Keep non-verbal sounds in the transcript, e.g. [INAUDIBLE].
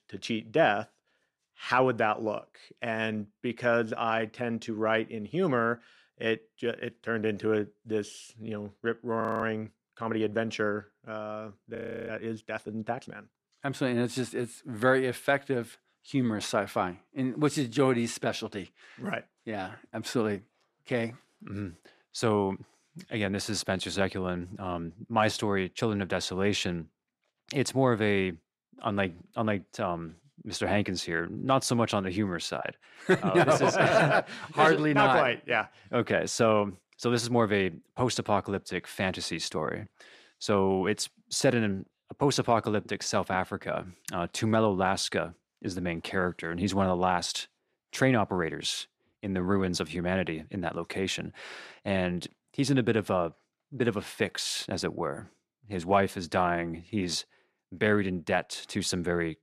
to cheat death? How would that look? And because I tend to write in humor, it it turned into a, this you know rip roaring comedy adventure uh, that is Death and Taxman. Absolutely, and it's just it's very effective. Humorous sci-fi, and which is Jody's specialty, right? Yeah, absolutely. Okay. Mm-hmm. So, again, this is Spencer Zekulin. Um, my story, "Children of Desolation." It's more of a unlike unlike um, Mr. Hankins here, not so much on the humor side. Uh, [LAUGHS] no, [THIS IS] [LAUGHS] hardly [LAUGHS] not, not quite. Yeah. Okay. So, so this is more of a post-apocalyptic fantasy story. So, it's set in an, a post-apocalyptic South Africa, uh, Tumelo, Laska is the main character and he's one of the last train operators in the ruins of humanity in that location and he's in a bit of a bit of a fix as it were his wife is dying he's buried in debt to some very